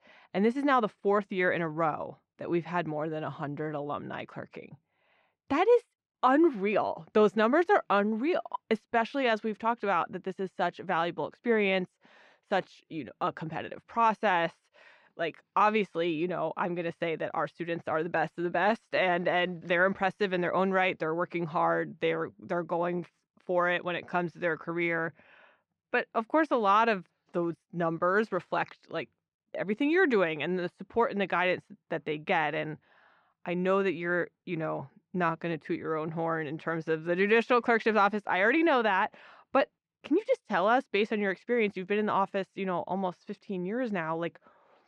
And this is now the fourth year in a row that we've had more than 100 alumni clerking. That is unreal. Those numbers are unreal, especially as we've talked about that this is such a valuable experience, such you know, a competitive process like obviously you know i'm going to say that our students are the best of the best and and they're impressive in their own right they're working hard they're they're going for it when it comes to their career but of course a lot of those numbers reflect like everything you're doing and the support and the guidance that they get and i know that you're you know not going to toot your own horn in terms of the judicial clerkships office i already know that but can you just tell us based on your experience you've been in the office you know almost 15 years now like